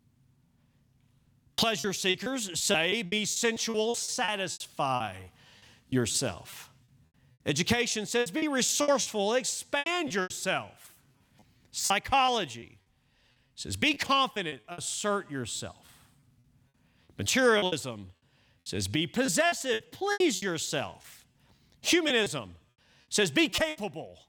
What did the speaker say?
Pleasure seekers say, Be sensual, satisfy yourself. Education says, Be resourceful, expand yourself. Psychology. Says, be confident, assert yourself. Materialism says, be possessive, please yourself. Humanism says, be capable,